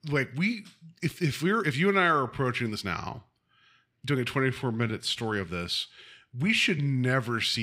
Like we, if if we're if you and I are approaching this now, doing a 24 minute story of this, we should never